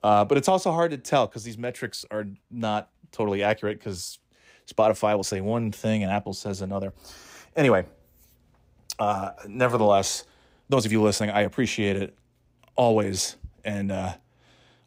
uh but it's also hard to tell cuz these metrics are not totally accurate cuz spotify will say one thing and apple says another anyway uh nevertheless those of you listening i appreciate it always and uh